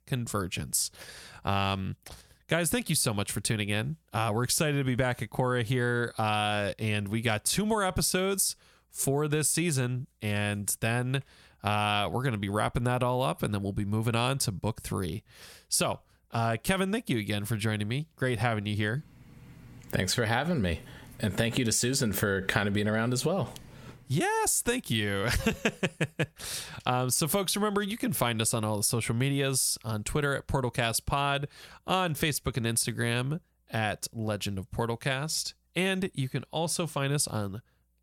Convergence. Um, Guys, thank you so much for tuning in. Uh, we're excited to be back at Quora here. Uh, and we got two more episodes for this season. And then uh, we're going to be wrapping that all up. And then we'll be moving on to book three. So, uh, Kevin, thank you again for joining me. Great having you here. Thanks for having me. And thank you to Susan for kind of being around as well. Yes, thank you. um, so, folks, remember you can find us on all the social medias on Twitter at Portalcast Pod on Facebook and Instagram at Legend of Portalcast. And you can also find us on